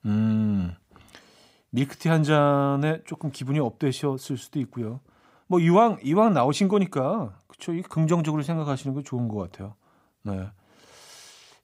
밀크티 한 잔에 조금 기분이 업되셨을 수도 있고요. 뭐 이왕 이왕 나오신 거니까 그렇죠. 긍정적으로 생각하시는 게 좋은 것 같아요. 네,